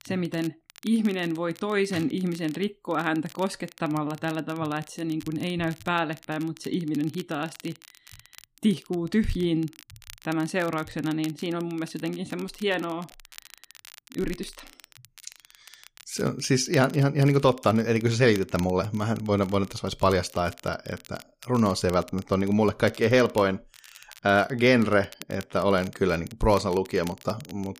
se, mm. miten Ihminen voi toisen ihmisen rikkoa häntä koskettamalla tällä tavalla, että se niin ei näy päälle päin, mutta se ihminen hitaasti tihkuu tyhjiin tämän seurauksena, niin siinä on mun mielestä jotenkin semmoista hienoa yritystä. Se on siis ihan, ihan, ihan niin kuin totta, eli niin kun se selitettä mulle, mä voin, voin että tässä vaiheessa paljastaa, että, että runo on se, välttämättä on mulle kaikkein helpoin äh, genre, että olen kyllä niin proosan lukija, mutta,